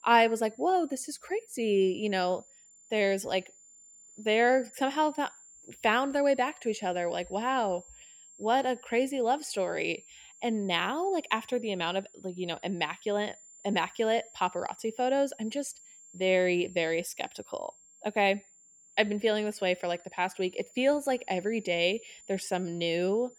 I was like whoa this is crazy you know there's like they're somehow fo- found their way back to each other like wow what a crazy love story and now like after the amount of like you know immaculate immaculate paparazzi photos I'm just very very skeptical okay I've been feeling this way for like the past week it feels like every day there's some new